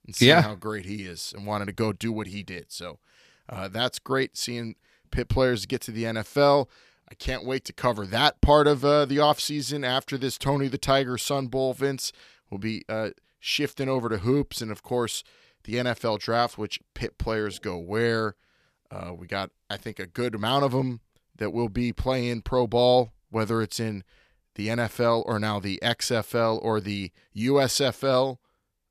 and seeing yeah. how great he is and wanting to go do what he did so uh, that's great seeing pit players get to the nfl i can't wait to cover that part of uh, the off season after this tony the tiger sun bowl vince will be uh, shifting over to hoops and of course the nfl draft which pit players go where uh, we got i think a good amount of them that will be playing pro ball whether it's in the NFL or now the XFL or the USFL,